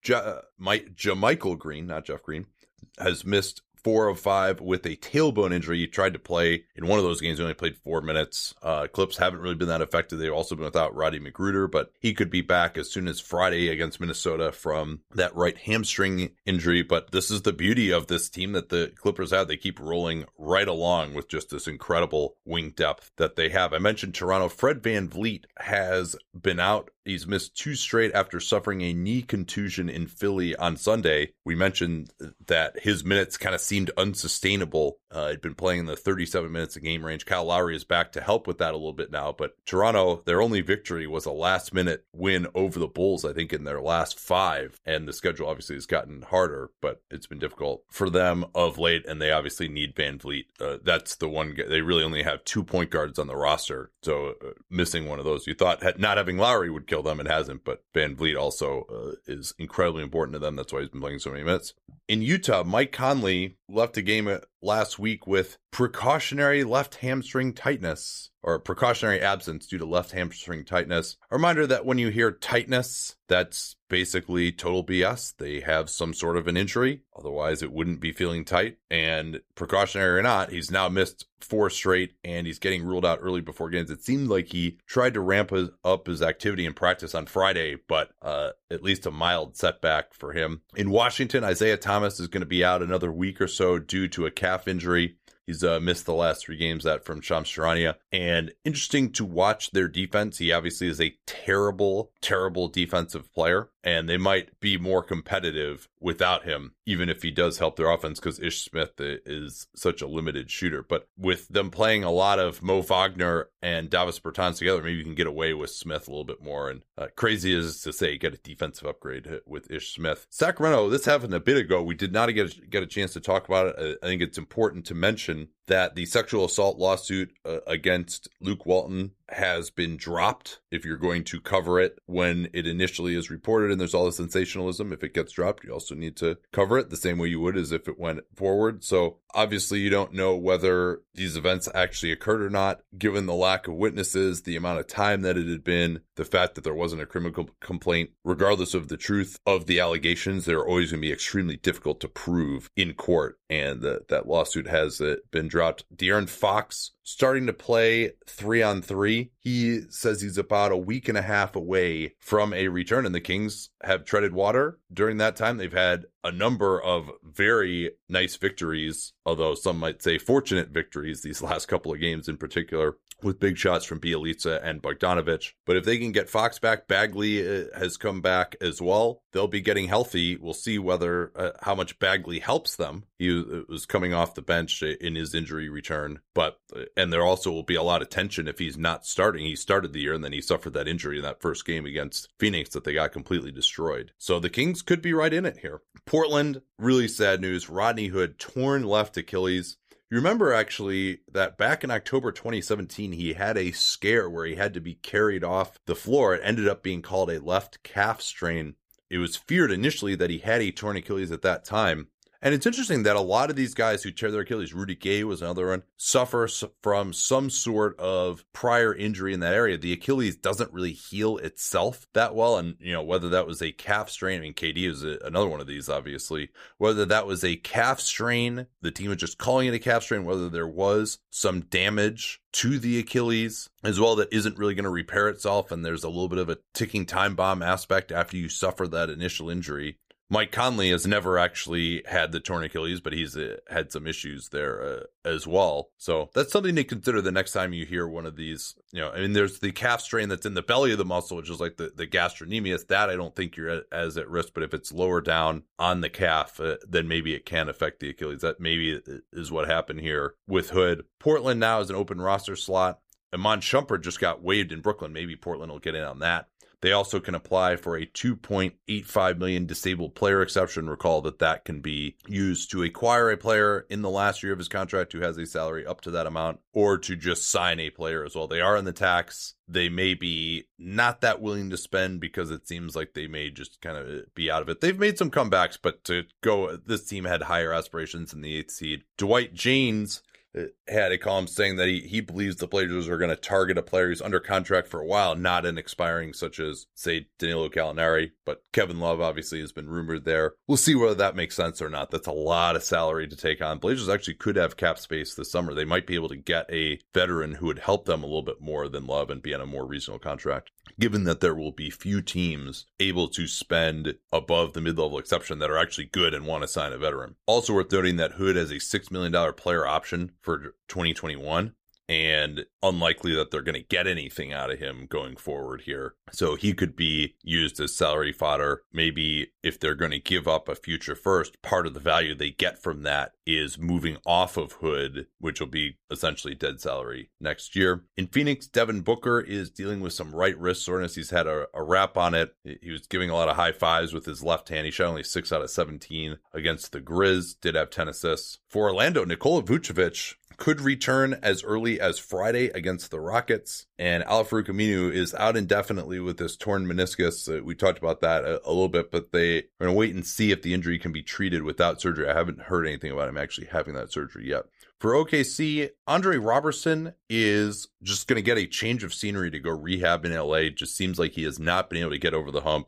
Ja, my, Jamichael Green, not Jeff Green, has missed. Four of five with a tailbone injury. He tried to play in one of those games. He only played four minutes. Uh, Clips haven't really been that effective. They've also been without Roddy Magruder. But he could be back as soon as Friday against Minnesota from that right hamstring injury. But this is the beauty of this team that the Clippers have. They keep rolling right along with just this incredible wing depth that they have. I mentioned Toronto. Fred Van Vliet has been out. He's missed two straight after suffering a knee contusion in Philly on Sunday. We mentioned that his minutes kind of seemed unsustainable. Uh, he'd been playing in the 37 minutes of game range. Kyle Lowry is back to help with that a little bit now. But Toronto, their only victory was a last minute win over the Bulls, I think, in their last five. And the schedule obviously has gotten harder, but it's been difficult for them of late. And they obviously need Van Vliet. Uh, that's the one they really only have two point guards on the roster. So uh, missing one of those you thought, not having Lowry would kill. Them it hasn't, but Van Vleet also uh, is incredibly important to them. That's why he's been playing so many minutes in Utah. Mike Conley. Left a game last week with precautionary left hamstring tightness or precautionary absence due to left hamstring tightness. A reminder that when you hear tightness, that's basically total BS. They have some sort of an injury, otherwise, it wouldn't be feeling tight. And precautionary or not, he's now missed four straight and he's getting ruled out early before games. It seemed like he tried to ramp up his activity and practice on Friday, but uh, at least a mild setback for him. In Washington, Isaiah Thomas is going to be out another week or so. So due to a calf injury he's uh, missed the last three games that from Shams Sharania. and interesting to watch their defense he obviously is a terrible terrible defensive player and they might be more competitive without him even if he does help their offense because Ish Smith is such a limited shooter but with them playing a lot of Mo Wagner and Davis Bertans together maybe you can get away with Smith a little bit more and uh, crazy is to say get a defensive upgrade with Ish Smith Sacramento this happened a bit ago we did not get a, get a chance to talk about it I think it's important to mention thank mm-hmm. That the sexual assault lawsuit uh, against Luke Walton has been dropped. If you're going to cover it when it initially is reported and there's all the sensationalism, if it gets dropped, you also need to cover it the same way you would as if it went forward. So obviously, you don't know whether these events actually occurred or not, given the lack of witnesses, the amount of time that it had been, the fact that there wasn't a criminal complaint. Regardless of the truth of the allegations, they're always going to be extremely difficult to prove in court. And the, that lawsuit has uh, been dropped. Dropped De'Aaron Fox starting to play three on three. He says he's about a week and a half away from a return, and the Kings have treaded water during that time. They've had a number of very nice victories, although some might say fortunate victories these last couple of games in particular. With big shots from Bielitsa and Bogdanovich, but if they can get Fox back, Bagley uh, has come back as well. They'll be getting healthy. We'll see whether uh, how much Bagley helps them. He was coming off the bench in his injury return, but and there also will be a lot of tension if he's not starting. He started the year and then he suffered that injury in that first game against Phoenix that they got completely destroyed. So the Kings could be right in it here. Portland, really sad news: Rodney Hood torn left Achilles. You remember actually that back in October 2017, he had a scare where he had to be carried off the floor. It ended up being called a left calf strain. It was feared initially that he had a torn Achilles at that time and it's interesting that a lot of these guys who tear their achilles rudy gay was another one suffer from some sort of prior injury in that area the achilles doesn't really heal itself that well and you know whether that was a calf strain i mean kd was a, another one of these obviously whether that was a calf strain the team was just calling it a calf strain whether there was some damage to the achilles as well that isn't really going to repair itself and there's a little bit of a ticking time bomb aspect after you suffer that initial injury Mike Conley has never actually had the torn Achilles, but he's uh, had some issues there uh, as well. So that's something to consider the next time you hear one of these. You know, I mean, there's the calf strain that's in the belly of the muscle, which is like the, the gastrocnemius. That I don't think you're as at risk. But if it's lower down on the calf, uh, then maybe it can affect the Achilles. That maybe is what happened here with Hood. Portland now is an open roster slot. and Shumpert just got waived in Brooklyn. Maybe Portland will get in on that. They also can apply for a two point eight five million disabled player exception. Recall that that can be used to acquire a player in the last year of his contract who has a salary up to that amount, or to just sign a player as well. They are in the tax; they may be not that willing to spend because it seems like they may just kind of be out of it. They've made some comebacks, but to go, this team had higher aspirations in the eighth seed. Dwight Jeans. Had a column saying that he, he believes the Blazers are going to target a player who's under contract for a while, not an expiring, such as, say, Danilo Callinari. But Kevin Love, obviously, has been rumored there. We'll see whether that makes sense or not. That's a lot of salary to take on. Blazers actually could have cap space this summer. They might be able to get a veteran who would help them a little bit more than Love and be on a more reasonable contract, given that there will be few teams able to spend above the mid level exception that are actually good and want to sign a veteran. Also worth noting that Hood has a $6 million player option for 2021. And unlikely that they're going to get anything out of him going forward here. So he could be used as salary fodder. Maybe if they're going to give up a future first, part of the value they get from that is moving off of Hood, which will be essentially dead salary next year. In Phoenix, Devin Booker is dealing with some right wrist soreness. He's had a wrap on it. He was giving a lot of high fives with his left hand. He shot only six out of 17 against the Grizz, did have 10 assists. For Orlando, Nikola Vucevic could return as early as friday against the rockets and alf Aminu is out indefinitely with this torn meniscus uh, we talked about that a, a little bit but they are going to wait and see if the injury can be treated without surgery i haven't heard anything about him actually having that surgery yet for okc andre robertson is just going to get a change of scenery to go rehab in la just seems like he has not been able to get over the